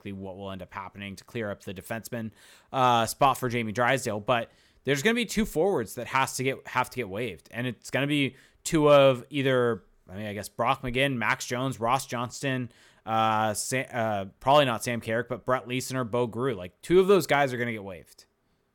what will end up happening to clear up the defenseman uh, spot for Jamie Drysdale. But there's going to be two forwards that has to get have to get waived. And it's going to be two of either, I mean, I guess, Brock McGinn, Max Jones, Ross Johnston, uh, Sam, uh, probably not Sam Carrick, but Brett Leeson or Bo Grew. Like two of those guys are going to get waived.